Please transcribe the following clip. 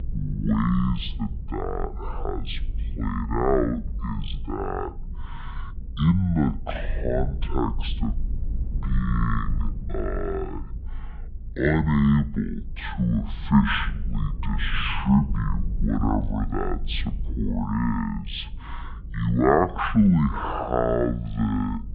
ways that that has played out is that in the context of being. Uh, Unable to efficiently distribute whatever that support is, you actually have the